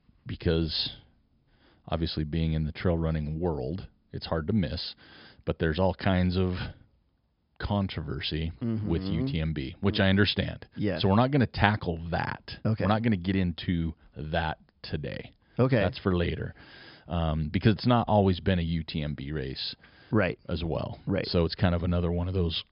because obviously, being in the trail running world, it's hard to miss, but there's all kinds of controversy mm-hmm. with UTMB, which mm-hmm. I understand. Yeah. So, we're not going to tackle that. Okay. We're not going to get into that today. Okay, that's for later, um, because it's not always been a UTMB race, right? As well, right? So it's kind of another one of those,